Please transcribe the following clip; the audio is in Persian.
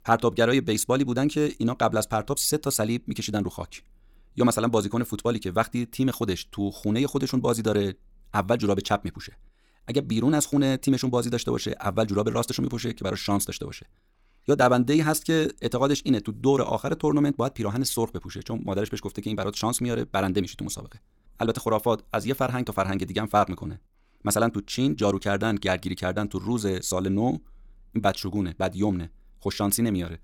پرتابگرای بیسبالی بودن که اینا قبل از پرتاب سه تا صلیب میکشیدن رو خاک یا مثلا بازیکن فوتبالی که وقتی تیم خودش تو خونه خودشون بازی داره اول جوراب چپ میپوشه اگر بیرون از خونه تیمشون بازی داشته باشه اول جوراب راستشون میپوشه که برای شانس داشته باشه یا دونده ای هست که اعتقادش اینه تو دور آخر تورنمنت باید پیراهن سرخ بپوشه چون مادرش بهش گفته که این برات شانس میاره برنده میشی تو مسابقه البته خرافات از یه فرهنگ تا فرهنگ دیگه هم فرق میکنه مثلا تو چین جارو کردن گردگیری کردن تو روز سال نو این بدشگونه خوش خوششانسی نمیاره